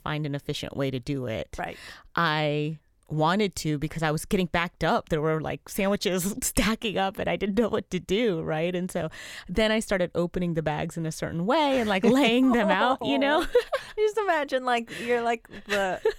find an efficient way to do it. Right. I wanted to because I was getting backed up. There were like sandwiches stacking up and I didn't know what to do, right? And so then I started opening the bags in a certain way and like laying them oh. out, you know. you just imagine like you're like the